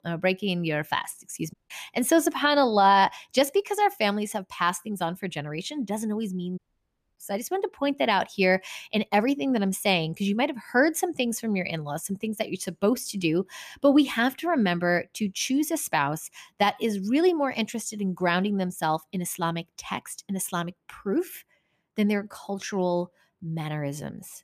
uh, breaking your fast, excuse me. And so, subhanAllah, just because our families have passed things on for generation doesn't always mean correct. So, I just wanted to point that out here in everything that I'm saying, because you might have heard some things from your in laws, some things that you're supposed to do, but we have to remember to choose a spouse that is really more interested in grounding themselves in Islamic text and Islamic proof than their cultural. Mannerisms.